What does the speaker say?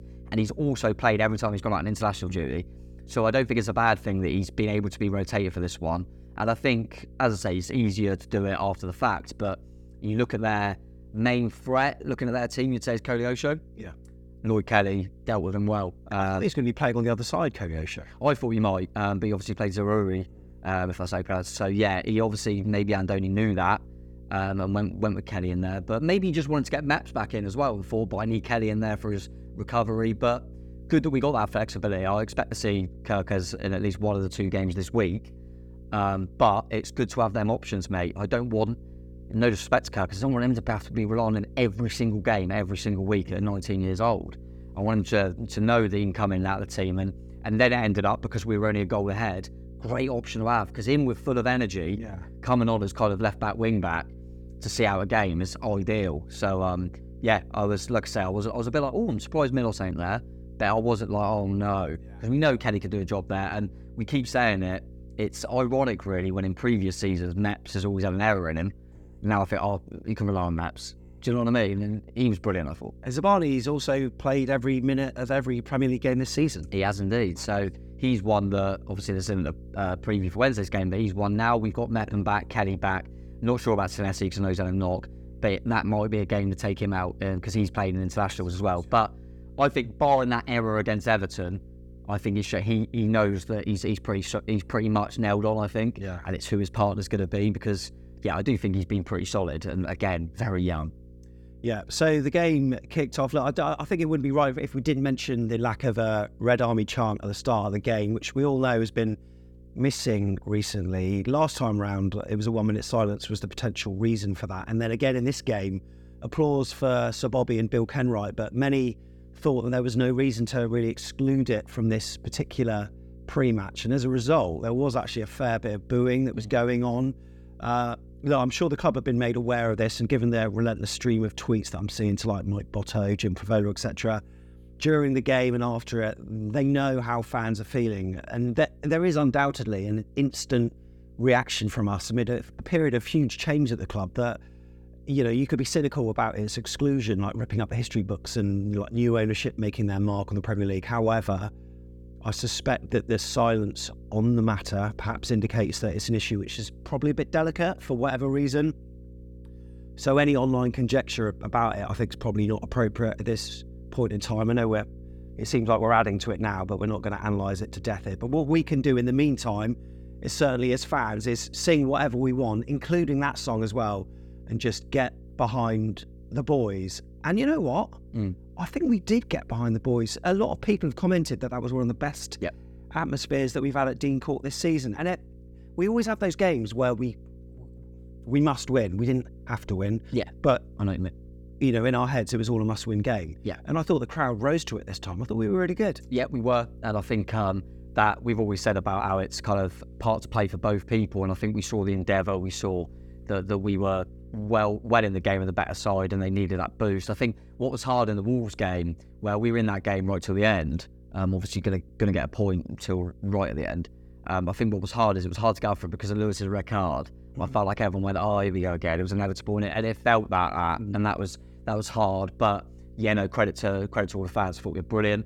and he's also played every time he's gone like out an international duty so i don't think it's a bad thing that he's been able to be rotated for this one and i think as i say it's easier to do it after the fact but you look at their main threat looking at their team you'd say is Koleosho yeah Lloyd Kelly dealt with him well um, he's going to be playing on the other side Koleosho I thought he might um, but he obviously played Ziruri, um if I say so so yeah he obviously maybe Andoni knew that um, and went, went with Kelly in there but maybe he just wanted to get maps back in as well before but I need Kelly in there for his recovery but good that we got that flexibility I expect to see Kirk has in at least one of the two games this week um, but it's good to have them options mate I don't want no disrespect to because I don't want him to have to be relying on in every single game, every single week at 19 years old. I want him to, to know the incoming out of the team. And and then it ended up because we were only a goal ahead. Great option to have because him with full of energy yeah. coming on as kind of left back wing back to see our game is ideal. So, um, yeah, I was like, I say I was, I was a bit like, oh, I'm surprised Milos ain't there. But I wasn't like, oh, no. Because yeah. we know Kenny could do a job there. And we keep saying it. It's ironic, really, when in previous seasons, Meps has always had an error in him. Now I think you oh, can rely on maps. Do you know what I mean? And he was brilliant, I thought. And Zabani's also played every minute of every Premier League game this season. He has indeed. So he's won the. Obviously, this is in the is uh, preview for Wednesday's game, but he's won now. We've got Met and back, Kelly back. Not sure about Senesi because I know he's had a knock. But that might be a game to take him out because he's playing in internationals as well. But I think, barring that error against Everton, I think he he knows that he's pretty much nailed on, I think. And it's who his partner's going to be because. Yeah, I do think he's been pretty solid. And again, very young. Yeah. So the game kicked off. I think it wouldn't be right if we didn't mention the lack of a Red Army chant at the start of the game, which we all know has been missing recently. Last time around, it was a one minute silence, was the potential reason for that. And then again in this game, applause for Sir Bobby and Bill Kenwright. But many thought that there was no reason to really exclude it from this particular pre match. And as a result, there was actually a fair bit of booing that was going on. Uh, no, I'm sure the club have been made aware of this, and given their relentless stream of tweets that I'm seeing to like Mike Botto, Jim Favola, etc., during the game and after it, they know how fans are feeling. And there is undoubtedly an instant reaction from us I amid mean, a period of huge change at the club that, you know, you could be cynical about its exclusion, like ripping up the history books and new ownership making their mark on the Premier League. However, I suspect that the silence on the matter perhaps indicates that it's an issue which is probably a bit delicate for whatever reason. So, any online conjecture about it, I think, is probably not appropriate at this point in time. I know we're, it seems like we're adding to it now, but we're not going to analyse it to death here. But what we can do in the meantime is certainly as fans, is sing whatever we want, including that song as well, and just get behind the boys. And you know what? Mm i think we did get behind the boys a lot of people have commented that that was one of the best yep. atmospheres that we've had at dean court this season and it we always have those games where we we must win we didn't have to win yeah but i know you know in our heads it was all a must-win game yeah and i thought the crowd rose to it this time i thought we were really good yeah we were and i think um that we've always said about how it's kind of part to play for both people and i think we saw the endeavour we saw that the, we were well well in the game on the better side and they needed that boost. I think what was hard in the Wolves game, where well, we were in that game right till the end. Um obviously gonna gonna get a point until right at the end. Um I think what was hard is it was hard to go for it because of Lewis's red card mm-hmm. I felt like everyone went, oh here we go again. It was inevitable and it, it felt that mm-hmm. and that was that was hard. But yeah no credit to credit to all the fans I thought we were brilliant.